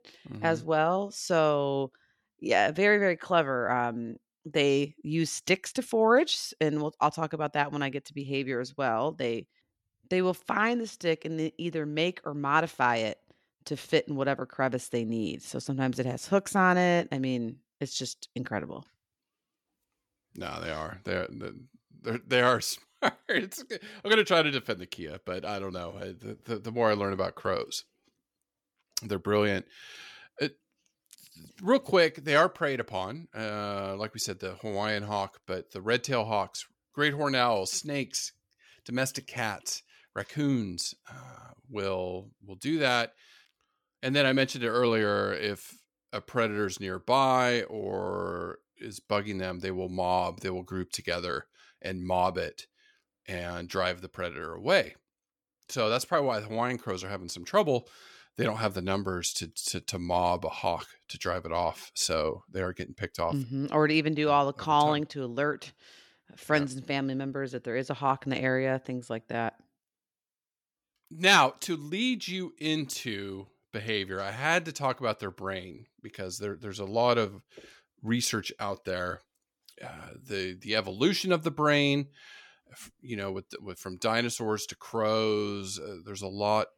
mm-hmm. as well so yeah very very clever um, they use sticks to forage and we'll, i'll talk about that when i get to behavior as well they they will find the stick and they either make or modify it to fit in whatever crevice they need, so sometimes it has hooks on it. I mean, it's just incredible. No, they are they're, they're they are smart. I'm going to try to defend the Kia, but I don't know. I, the, the, the more I learn about crows, they're brilliant. It, real quick, they are preyed upon. Uh, like we said, the Hawaiian hawk, but the red-tail hawks, great horned owls, snakes, domestic cats, raccoons uh, will will do that. And then I mentioned it earlier, if a predator's nearby or is bugging them, they will mob they will group together and mob it and drive the predator away. so that's probably why the Hawaiian crows are having some trouble. They don't have the numbers to to to mob a hawk to drive it off, so they are getting picked off mm-hmm. or to even do all the calling the to alert friends yeah. and family members that there is a hawk in the area, things like that now to lead you into Behavior. I had to talk about their brain because there, there's a lot of research out there. Uh, the The evolution of the brain, you know, with, with from dinosaurs to crows. Uh, there's a lot